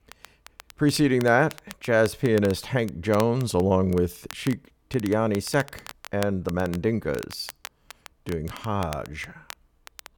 Preceding that, jazz pianist Hank Jones, along with Sheikh Tidiani sek and the Mandinkas. Doing Hajj.